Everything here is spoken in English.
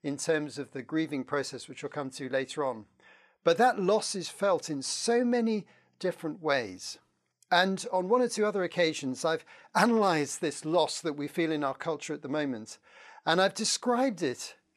in terms of the grieving process which we'll come to later on but that loss is felt in so many Different ways, and on one or two other occasions, I've analyzed this loss that we feel in our culture at the moment, and I've described it